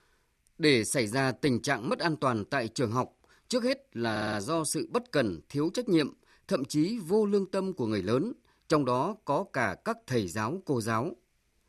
Để xảy ra tình trạng mất an toàn tại trường học, trước hết là do sự bất cẩn, thiếu trách nhiệm, thậm chí vô lương tâm của người lớn, trong đó có cả các thầy giáo, cô giáo.